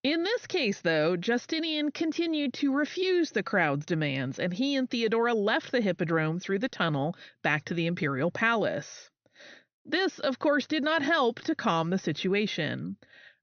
In this case, though, Justinian continued to refuse the crowd's demands, and he and Theodora left the Hippodrome through the tunnel back to the Imperial Palace. This, of course, did not help to calm the situation